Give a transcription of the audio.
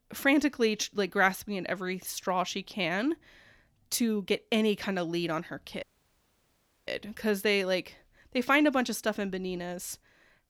frantically like grasping at every straw she can to get any kind of lead on her kid. Because they like they find a bunch of stuff in Benina's